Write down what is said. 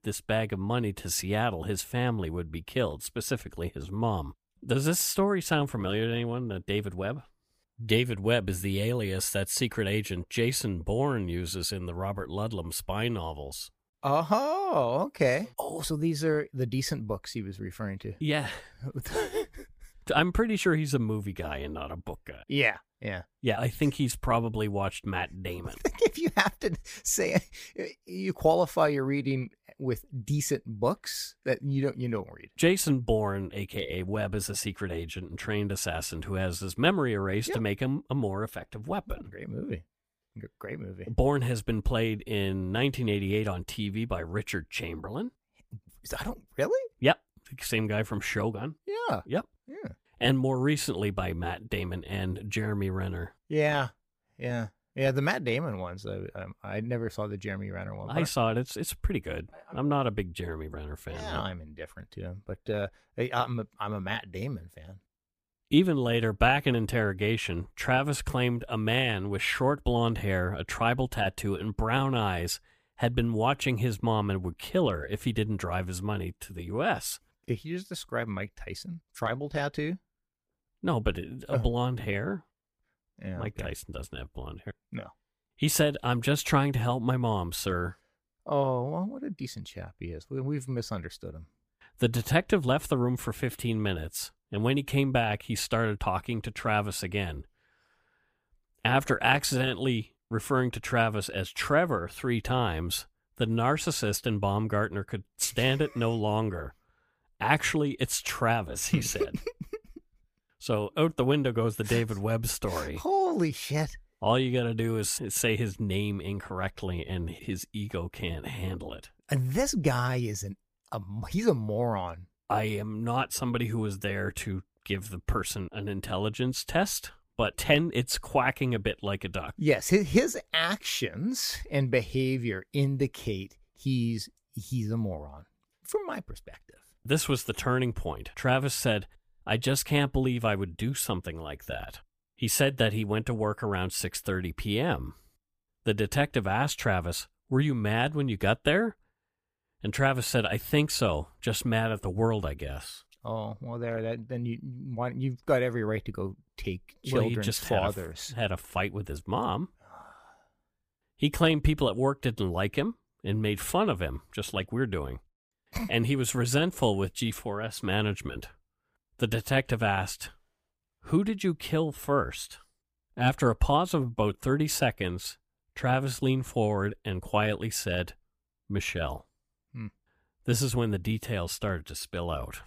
this bag of money to Seattle, his family would be killed, specifically his mom. Does this story sound familiar to anyone? Uh, David Webb David Webb is the alias that secret agent Jason Bourne uses in the Robert Ludlum spy novels. Oh, uh-huh, okay. Oh so these are the decent books he was referring to. Yeah. I'm pretty sure he's a movie guy and not a book guy. Yeah, yeah, yeah. I think he's probably watched Matt Damon. if you have to say, you qualify your reading with decent books that you don't you don't read. Jason Bourne, A.K.A. Webb, is a secret agent and trained assassin who has his memory erased yep. to make him a more effective weapon. Oh, great movie. Great movie. Bourne has been played in 1988 on TV by Richard Chamberlain. I don't really. Yep, same guy from Shogun. Yeah. Yep. And more recently, by Matt Damon and Jeremy Renner. Yeah, yeah, yeah. The Matt Damon ones. I, um, I never saw the Jeremy Renner one. I saw it. It's it's pretty good. I'm not a big Jeremy Renner fan. Yeah, I'm indifferent to him, but uh I'm a I'm a Matt Damon fan. Even later, back in interrogation, Travis claimed a man with short blonde hair, a tribal tattoo, and brown eyes had been watching his mom and would kill her if he didn't drive his money to the U.S. Did he just describe Mike Tyson tribal tattoo? No, but it, a oh. blonde hair. Yeah, Mike okay. Tyson doesn't have blonde hair. No, he said, "I'm just trying to help my mom, sir." Oh well, what a decent chap he is. We've misunderstood him. The detective left the room for fifteen minutes, and when he came back, he started talking to Travis again. After accidentally referring to Travis as Trevor three times, the narcissist and Baumgartner could stand it no longer. Actually, it's Travis, he said. so out the window goes the David Webb story. Holy shit. All you got to do is, is say his name incorrectly and his ego can't handle it. And this guy is an, a, he's a moron. I am not somebody who was there to give the person an intelligence test, but 10, it's quacking a bit like a duck. Yes, his, his actions and behavior indicate he's, he's a moron from my perspective. This was the turning point. Travis said, "I just can't believe I would do something like that." He said that he went to work around 6:30 p.m. The detective asked Travis, "Were you mad when you got there?" And Travis said, "I think so. Just mad at the world, I guess." Oh, well there then you want, you've got every right to go take children. Well, he just had a, had a fight with his mom. He claimed people at work didn't like him and made fun of him, just like we're doing and he was resentful with G4S management. The detective asked, Who did you kill first? After a pause of about 30 seconds, Travis leaned forward and quietly said, Michelle. Hmm. This is when the details started to spill out.